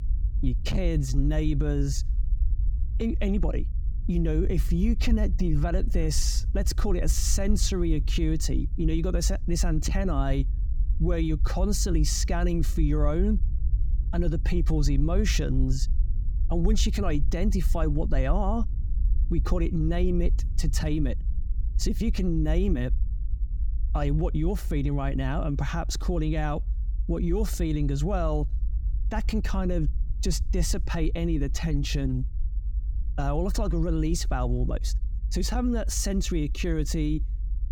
your kids, neighbors, anybody. You know, if you can develop this, let's call it a sensory acuity, you know, you've got this, this antennae where you're constantly scanning for your own and other people's emotions. And once you can identify what they are, we call it name it to tame it. So if you can name it, I, what you're feeling right now, and perhaps calling out what you're feeling as well, that can kind of just dissipate any of the tension uh, or look like a release valve almost. So it's having that sensory acuity,